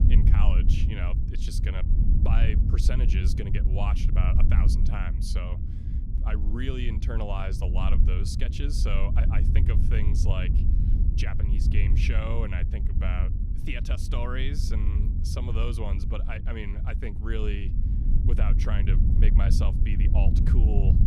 in college, you know, it's just gonna. By percentages, going to get watched about a thousand times. So, I really internalized a lot of those sketches. So, I, I think of things like Japanese game show and I think about theater stories and some of those ones. But, I, I mean, I think really without trying to make myself be the alt cool,